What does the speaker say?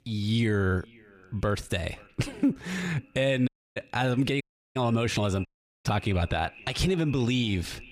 year birthday. and I'm getting all emotional as I'm talking about that. I can't even believe